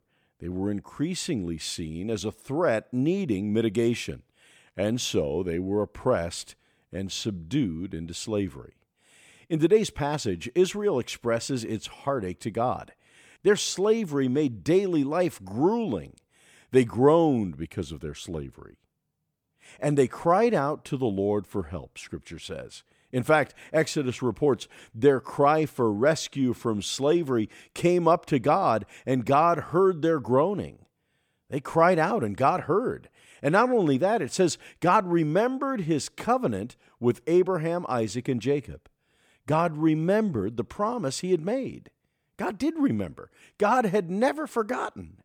they were increasingly seen as a threat needing mitigation, and so they were oppressed and subdued into slavery. In today's passage, Israel expresses its heartache to God. Their slavery made daily life grueling. They groaned because of their slavery. And they cried out to the Lord for help, Scripture says. In fact, Exodus reports their cry for rescue from slavery came up to God, and God heard their groaning. They cried out, and God heard. And not only that, it says God remembered his covenant with Abraham, Isaac, and Jacob. God remembered the promise he had made. God did remember. God had never forgotten.